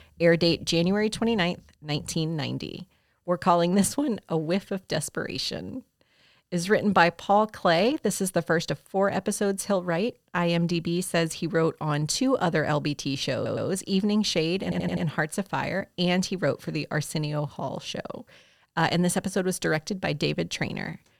Air date January 29th, 1990. We're calling this one A Whiff of Desperation. Is written by Paul Clay. This is the first of four episodes he'll write. IMDb says he wrote on two other LBT shows, Evening Shade and Hearts of Fire, and he wrote for the Arsenio Hall show. Uh, and this episode was directed by David Trainer.